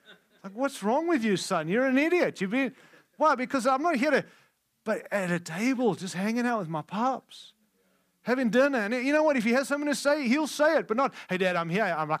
Like, what's wrong with you, son? You're an idiot. You've been why? Because I'm not here to but at a table, just hanging out with my pups. Having dinner. And you know what? If he has something to say, he'll say it, but not, hey dad, I'm here. I'm